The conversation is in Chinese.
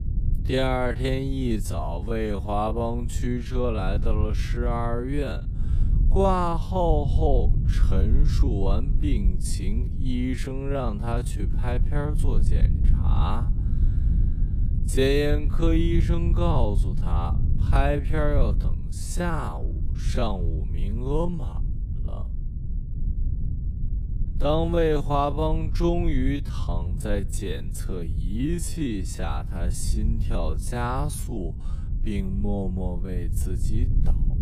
第二天一早，魏华帮驱车来到了市二院挂号后，陈述完病情，医生让他去拍片做检查。检验科医生告诉他，拍片要等下午，上午名额满了。当魏华帮终于躺在检测仪器下，他心跳加速，并默默为自己